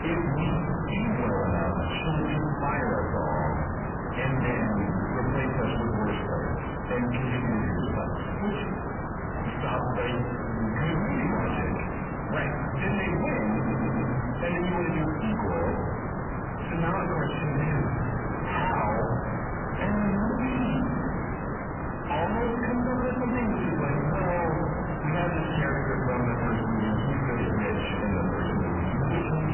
if we do well enough, she'll just fire us all and then replace us with worse players and continue to do this plan. Which, like, good movie logic, right? Then they win, and then you want to do a sequel. So now the question is. How and the movie almost comes up with something which is like, Well, we have this character from the first movie, he's really rich in the first movie, so what if he